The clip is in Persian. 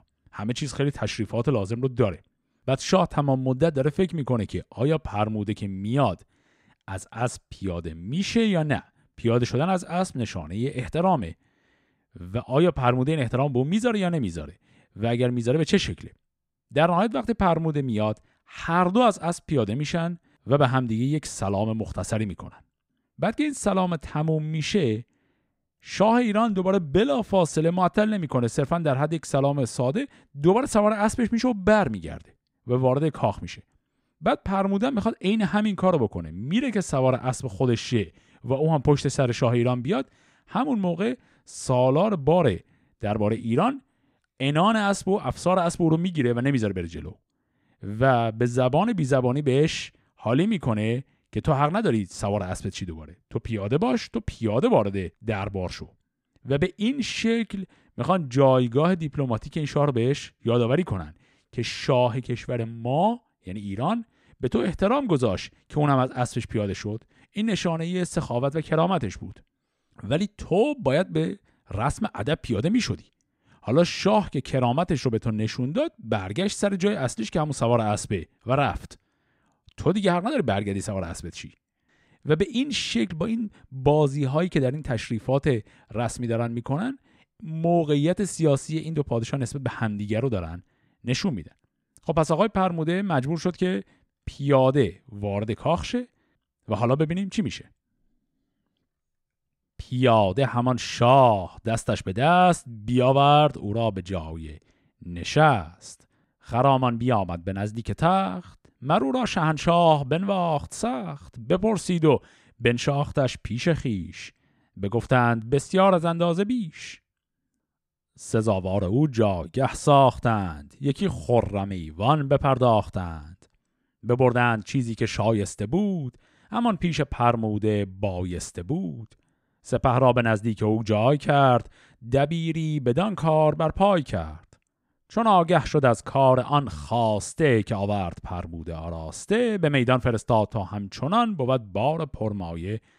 همه چیز خیلی تشریفات لازم رو داره بعد شاه تمام مدت داره فکر میکنه که آیا پرموده که میاد از اسب پیاده میشه یا نه پیاده شدن از اسب نشانه یه احترامه و آیا پرموده این احترام به میذاره یا نمیذاره و اگر میذاره به چه شکله در نهایت وقت پرموده میاد هر دو از اسب پیاده میشن و به همدیگه یک سلام مختصری میکنن بعد که این سلام تموم میشه شاه ایران دوباره بلا فاصله معطل نمیکنه صرفا در حد یک سلام ساده دوباره سوار اسبش میشه و برمیگرده و وارد کاخ میشه بعد پرمودن میخواد عین همین کارو بکنه میره که سوار اسب خودش شه و او هم پشت سر شاه ایران بیاد همون موقع سالار باره درباره ایران انان اسب و افسار اسب رو میگیره و نمیذاره بره جلو و به زبان بیزبانی بهش حالی میکنه که تو حق نداری سوار اسب چی دوباره تو پیاده باش تو پیاده وارد دربار شو و به این شکل میخوان جایگاه دیپلماتیک این شاه رو بهش یادآوری کنن که شاه کشور ما یعنی ایران به تو احترام گذاشت که اونم از اسبش پیاده شد این نشانه ای سخاوت و کرامتش بود ولی تو باید به رسم ادب پیاده می شدی حالا شاه که کرامتش رو به تو نشون داد برگشت سر جای اصلیش که همون سوار اسبه و رفت تو دیگه حق نداری برگردی سوار اسبت چی و به این شکل با این بازی هایی که در این تشریفات رسمی دارن میکنن موقعیت سیاسی این دو پادشاه نسبت به همدیگر رو دارن نشون میدن خب پس آقای پرموده مجبور شد که پیاده وارد کاخ و حالا ببینیم چی میشه پیاده همان شاه دستش به دست بیاورد او را به جای نشست خرامان بیامد به نزدیک تخت مرو را شهنشاه بنواخت سخت بپرسید و بنشاختش پیش خیش بگفتند بسیار از اندازه بیش سزاوار او جاگه ساختند یکی خرم ایوان بپرداختند ببردند چیزی که شایسته بود همان پیش پرموده بایسته بود سپه را به نزدیک او جای کرد دبیری بدان کار بر پای کرد چون آگه شد از کار آن خاسته که آورد پرموده آراسته به میدان فرستاد تا همچنان بود بار پرمایه